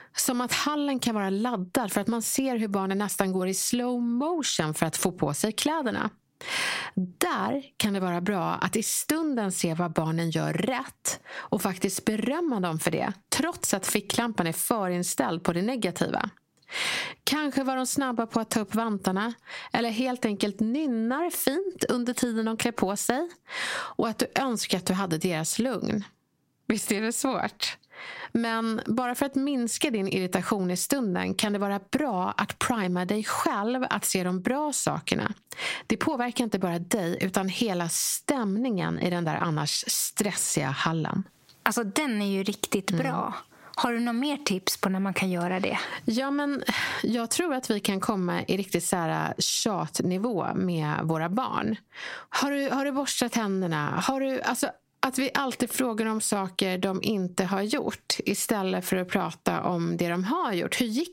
Som att hallen kan vara laddad för att man ser hur barnen nästan går i slow motion för att få på sig kläderna. Där kan det vara bra att i stunden se vad barnen gör rätt och faktiskt berömma dem för det, trots att ficklampan är förinställd på det negativa. Kanske var de snabba på att ta upp vantarna, eller helt enkelt nynnar fint under tiden de klär på sig och att du önskar att du hade deras lugn. Visst är det svårt? Men bara för att minska din irritation i stunden kan det vara bra att prima dig själv att se de bra sakerna. Det påverkar inte bara dig, utan hela stämningen i den där annars stressiga hallen. Alltså den är ju riktigt bra. Ja. Har du något mer tips på när man kan göra det? Ja, men jag tror att vi kan komma i riktigt så här tjatnivå med våra barn. Har du, har du borstat tänderna? Alltså, att vi alltid frågar om saker de inte har gjort istället för att prata om det de har gjort. Hur